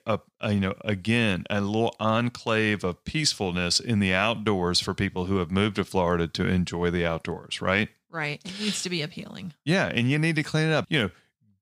a, a you know again a little enclave of peacefulness in the outdoors for people who have moved to florida to enjoy the outdoors right right it needs to be appealing yeah and you need to clean it up you know